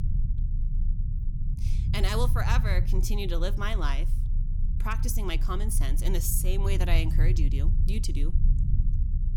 And I will forever continue to live my life practicing my common sense in the same way that I encourage you, do, you to do,